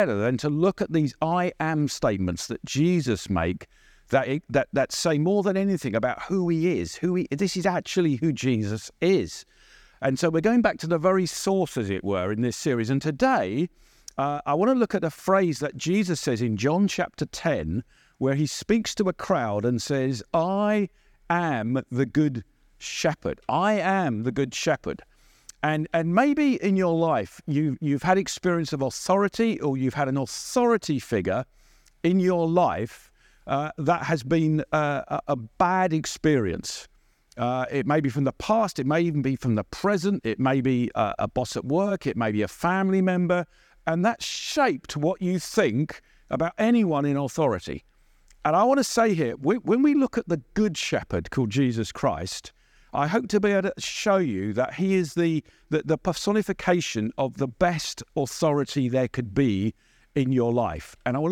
than to look at these "I am" statements that Jesus make that that that say more than anything about who he is, who he, This is actually who Jesus is, and so we're going back to the very source, as it were, in this series, and today. Uh, I want to look at a phrase that Jesus says in John chapter ten, where he speaks to a crowd and says, "I am the good shepherd. I am the good shepherd." And and maybe in your life you you've had experience of authority, or you've had an authority figure in your life uh, that has been a, a bad experience. Uh, it may be from the past. It may even be from the present. It may be a, a boss at work. It may be a family member and that shaped what you think about anyone in authority. and i want to say here, when we look at the good shepherd called jesus christ, i hope to be able to show you that he is the, the, the personification of the best authority there could be in your life. and i